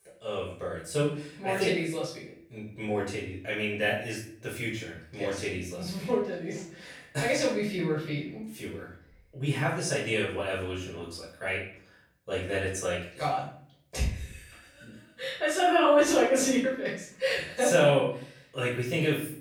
of birds. So More think, titties, less feet. More titties. I mean that is the future. More yes. titties, less feet. More titties. I guess it would be fewer feet. fewer. We have this idea of what evolution looks like, right? Like that it's like God. I said that only so I could see your face. So like we think of